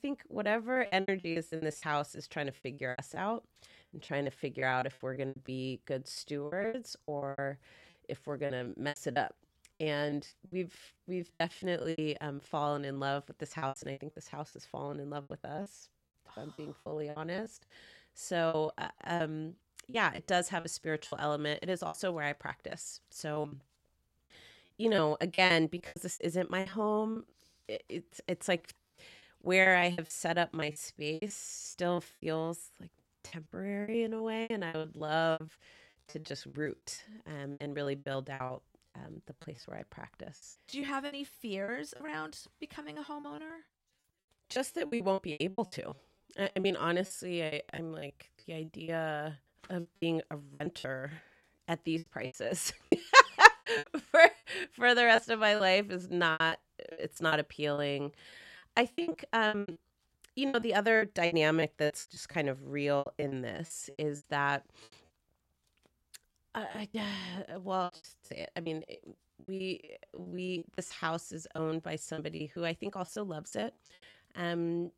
think whatever energy is in this house is trying to figure us out and trying to figure out if we're going to be good stewards or if we're going to mess it up." And we've we've definitely um, fallen in love with this house, and I think this house has fallen in love with us. If I'm being fully honest. So, uh, um, yeah, it does have a spiritual element. It is also where I practice. So you know, again, because this isn't my home, it, it's it's like where I have set up my space still feels like temporary in a way, and I would love to just root um, and really build out um, the place where I practice. Do you have any fears around becoming a homeowner? Just that we won't be able to. I mean honestly i I'm like the idea of being a renter at these prices for for the rest of my life is not it's not appealing. I think um you know the other dynamic that's just kind of real in this is that I, I, well I'll just say it. I mean we we this house is owned by somebody who I think also loves it. Um,